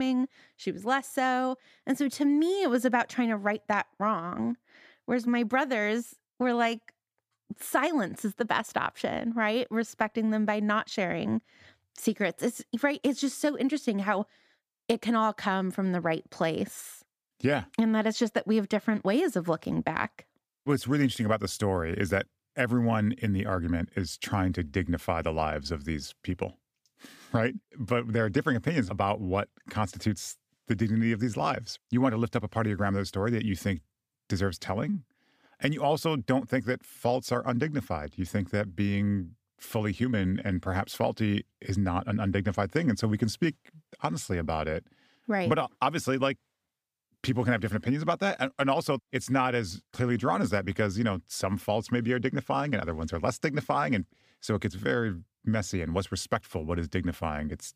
she was less so. And so, to me, it was about trying to right that wrong. Whereas my brothers were like, silence is the best option, right? Respecting them by not sharing secrets. It's right. It's just so interesting how it can all come from the right place. Yeah, and that it's just that we have different ways of looking back. What's really interesting about the story is that. Everyone in the argument is trying to dignify the lives of these people, right? But there are differing opinions about what constitutes the dignity of these lives. You want to lift up a part of your grandmother's story that you think deserves telling. And you also don't think that faults are undignified. You think that being fully human and perhaps faulty is not an undignified thing. And so we can speak honestly about it. Right. But obviously, like, People can have different opinions about that. And, and also, it's not as clearly drawn as that because, you know, some faults maybe are dignifying and other ones are less dignifying. And so it gets very messy. And what's respectful? What is dignifying? It